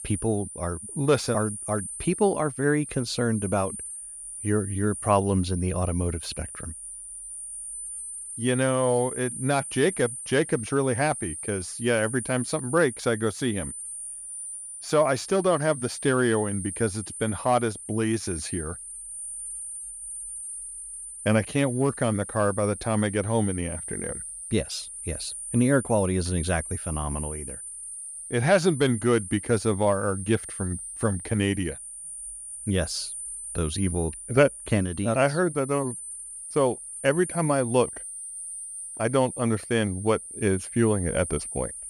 people are listen are, are, people are very concerned about your your problems in the automotive spectrum. you know it not Jacob Jacob's really happy because yeah every time something breaks I go see him. So I still don't have the stereo in because it's been hot as blazes here and I can't work on the car by the time I get home in the afternoon. yes yes and the air quality isn't exactly phenomenal either. It hasn't been good because of our, our gift from from Canada. Yes, those evil is that Canadians. That I heard that. Oh, so every time I look, I don't understand what is fueling it at this point.